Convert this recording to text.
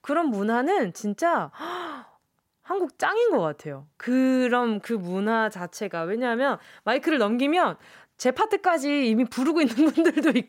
그런 문화는 진짜 한국 짱인 것 같아요. 그런 그 문화 자체가. 왜냐하면 마이크를 넘기면 제 파트까지 이미 부르고 있는 분들도